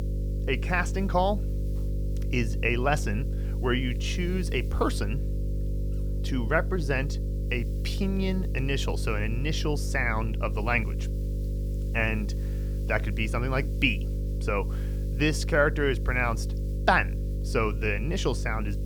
a casting call is a lesson where you choose a person to represent a pinion initial so an initial sound of the language and that could be something like b so this character is pronounced ban. So the initial sound is